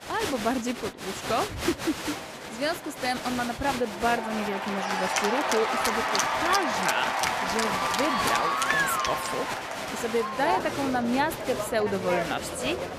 albo bardziej pod łóżko. W związku z tym on ma naprawdę bardzo niewielkie możliwości ruchu i sobie powtarza, że wybrał w ten sposób i sobie daje taką namiastkę pseudowolności,